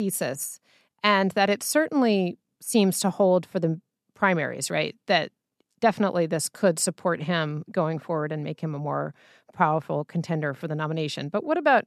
and that it certainly seems to hold for the primaries, right? That. Definitely, this could support him going forward and make him a more powerful contender for the nomination. But what about